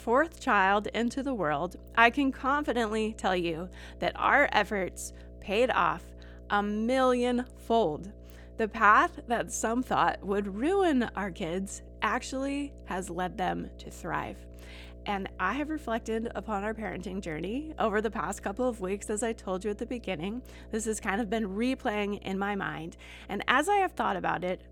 fourth child into the world, I can confidently tell you that our efforts paid off a million fold. The path that some thought would ruin our kids actually has led them to thrive. And I have reflected upon our parenting journey over the past couple of weeks. As I told you at the beginning, this has kind of been replaying in my mind. And as I have thought about it,